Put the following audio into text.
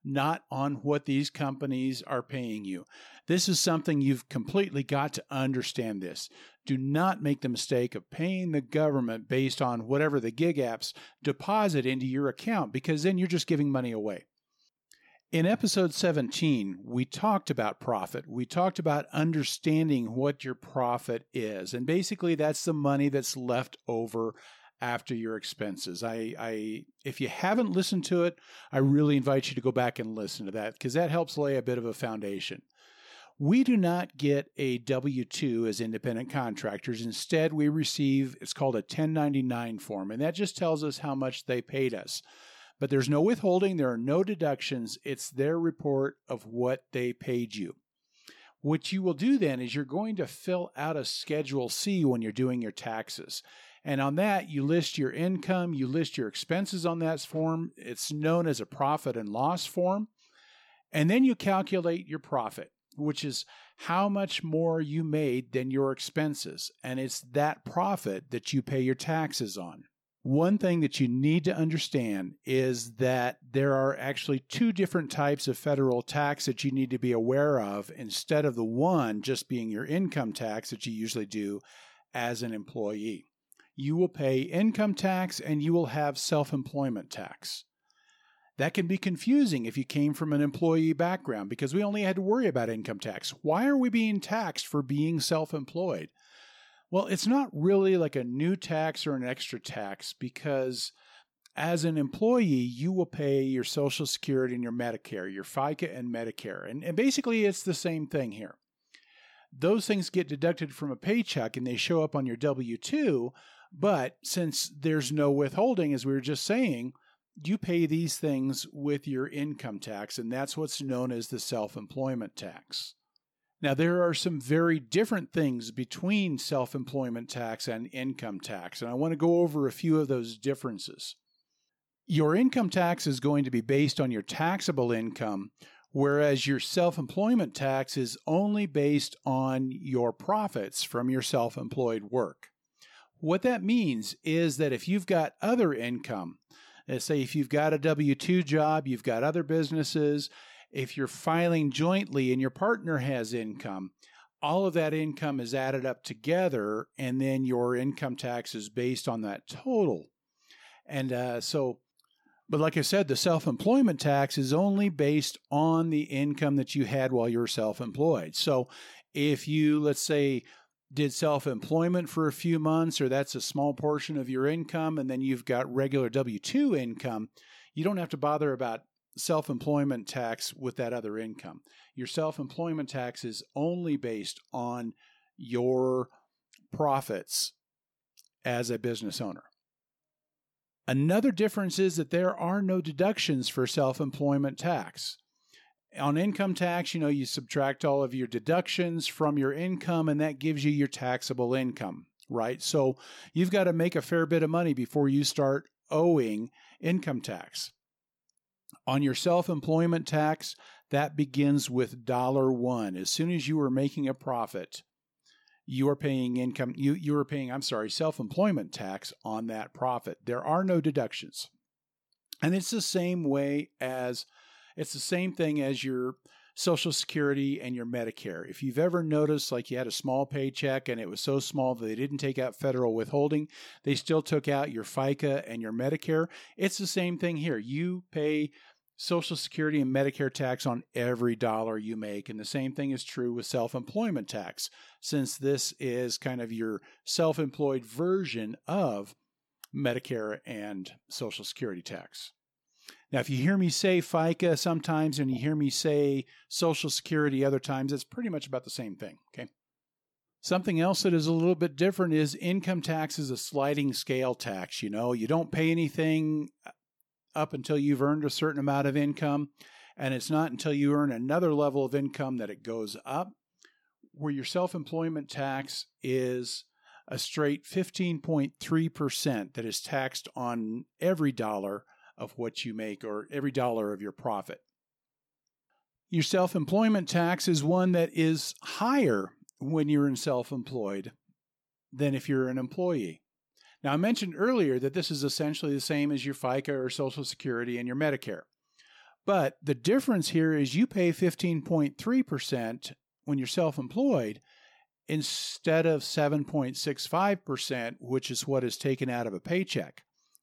not on what these companies are paying you. This is something you've completely got to understand this. Do not make the mistake of paying the government based on whatever the gig apps deposit into your account because then you're just giving money away in episode 17 we talked about profit we talked about understanding what your profit is and basically that's the money that's left over after your expenses i, I if you haven't listened to it i really invite you to go back and listen to that because that helps lay a bit of a foundation we do not get a w-2 as independent contractors instead we receive it's called a 1099 form and that just tells us how much they paid us but there's no withholding, there are no deductions. It's their report of what they paid you. What you will do then is you're going to fill out a Schedule C when you're doing your taxes. And on that, you list your income, you list your expenses on that form. It's known as a profit and loss form. And then you calculate your profit, which is how much more you made than your expenses. And it's that profit that you pay your taxes on. One thing that you need to understand is that there are actually two different types of federal tax that you need to be aware of instead of the one just being your income tax that you usually do as an employee. You will pay income tax and you will have self employment tax. That can be confusing if you came from an employee background because we only had to worry about income tax. Why are we being taxed for being self employed? Well, it's not really like a new tax or an extra tax because as an employee, you will pay your Social Security and your Medicare, your FICA and Medicare. And, and basically, it's the same thing here. Those things get deducted from a paycheck and they show up on your W 2. But since there's no withholding, as we were just saying, you pay these things with your income tax, and that's what's known as the self employment tax. Now, there are some very different things between self employment tax and income tax, and I want to go over a few of those differences. Your income tax is going to be based on your taxable income, whereas your self employment tax is only based on your profits from your self employed work. What that means is that if you've got other income, let's say if you've got a W 2 job, you've got other businesses, if you're filing jointly and your partner has income, all of that income is added up together and then your income tax is based on that total. And uh, so, but like I said, the self employment tax is only based on the income that you had while you're self employed. So if you, let's say, did self employment for a few months or that's a small portion of your income and then you've got regular W 2 income, you don't have to bother about. Self employment tax with that other income. Your self employment tax is only based on your profits as a business owner. Another difference is that there are no deductions for self employment tax. On income tax, you know, you subtract all of your deductions from your income and that gives you your taxable income, right? So you've got to make a fair bit of money before you start owing income tax. On your self-employment tax, that begins with dollar one. As soon as you are making a profit, you are paying income, you, you are paying, I'm sorry, self-employment tax on that profit. There are no deductions. And it's the same way as, it's the same thing as your Social Security and your Medicare. If you've ever noticed, like you had a small paycheck and it was so small that they didn't take out federal withholding, they still took out your FICA and your Medicare. It's the same thing here. You pay... Social Security and Medicare tax on every dollar you make. And the same thing is true with self employment tax, since this is kind of your self employed version of Medicare and Social Security tax. Now, if you hear me say FICA sometimes and you hear me say Social Security other times, it's pretty much about the same thing. Okay. Something else that is a little bit different is income tax is a sliding scale tax. You know, you don't pay anything. Up until you've earned a certain amount of income, and it's not until you earn another level of income that it goes up. Where your self employment tax is a straight 15.3% that is taxed on every dollar of what you make or every dollar of your profit. Your self employment tax is one that is higher when you're self employed than if you're an employee. Now I mentioned earlier that this is essentially the same as your FICA or social security and your Medicare. But the difference here is you pay 15.3% when you're self-employed instead of 7.65%, which is what is taken out of a paycheck.